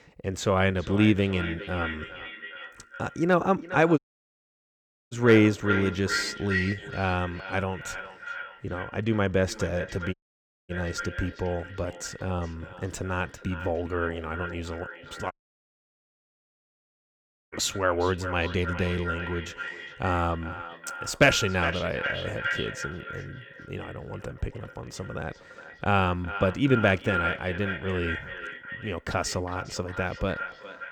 And so I ended up leaving. And um, uh, you know, um, I was raised religiously. Um, I don't you know i do my best to, to be nice to people but um, and to not be vulgar you know i don't use a lot of swear words in my day-to-day language um, especially now that i, I have kids and, and you know i don't want them picking up on some of that um, but even back then I, I didn't really you know cuss a lot and stuff like that but